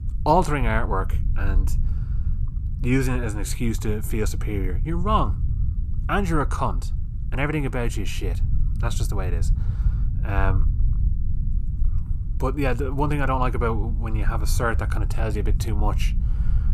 Altering artwork and using it as an excuse to feel superior—you're wrong, and you're a cunt, and everything about you is shit. That's just the way it is. Um, but yeah, the one thing I don't like about when you have a cert that kind of tells you a bit too much,